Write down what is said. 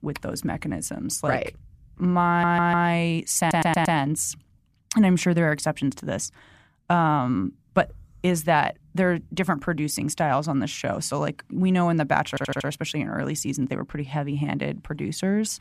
with those mechanisms? Like, right. my sense, and I'm sure there are exceptions to this, um, but is that there are different producing styles on the show. So, like, we know in The Bachelor, especially in early seasons, they were pretty heavy handed producers.